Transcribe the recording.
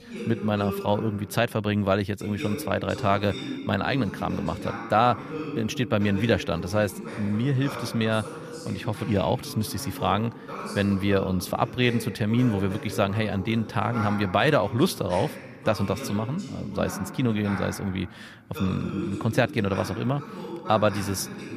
mit meiner Frau irgendwie Zeit verbringen, weil ich jetzt irgendwie schon zwei, drei Tage meinen eigenen Kram gemacht habe. Da entsteht bei mir ein Widerstand. Das heißt, mir hilft es mehr und ich hoffe ihr auch, das müsste ich sie fragen, wenn wir uns verabreden zu Terminen, wo wir wirklich sagen: hey, an den Tagen haben wir beide auch Lust darauf. Das und das zu machen, sei es ins Kino gehen, sei es irgendwie auf ein Konzert gehen oder was auch immer. Aber dieses